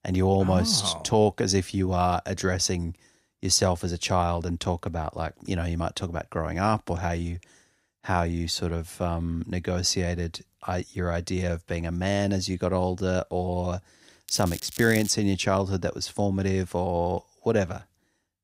and you almost oh. talk as if you are addressing. Yourself as a child, and talk about like you know. You might talk about growing up, or how you how you sort of um, negotiated uh, your idea of being a man as you got older, or some experience in your childhood that was formative, or whatever.